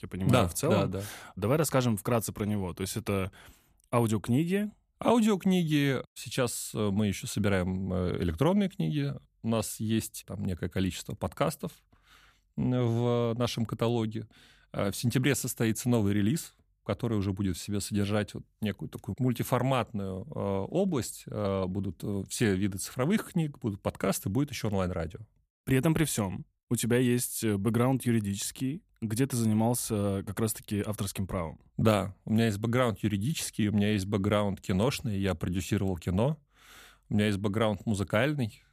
я понимаю да, в целом. Да, да. Давай расскажем вкратце про него. То есть, это аудиокниги. Аудиокниги. Сейчас мы еще собираем электронные книги. У нас есть там некое количество подкастов в нашем каталоге. В сентябре состоится новый релиз который уже будет в себе содержать некую такую мультиформатную область. Будут все виды цифровых книг, будут подкасты, будет еще онлайн-радио. При этом при всем у тебя есть бэкграунд юридический, где ты занимался как раз-таки авторским правом. Да, у меня есть бэкграунд юридический, у меня есть бэкграунд киношный, я продюсировал кино, у меня есть бэкграунд музыкальный.